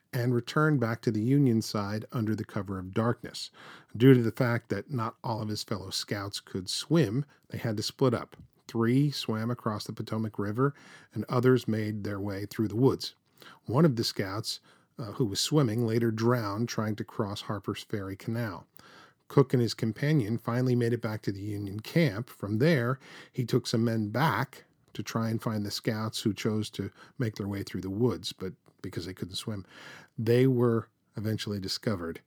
and returned back to the Union side under the cover of darkness. Due to the fact that not all of his fellow scouts could swim, they had to split up. Three swam across the Potomac River, and others made their way through the woods. One of the scouts, uh, who was swimming, later drowned trying to cross Harper's Ferry Canal. Cook and his companion finally made it back to the Union camp. From there, he took some men back to try and find the scouts who chose to make their way through the woods, but because they couldn't swim, they were eventually discovered,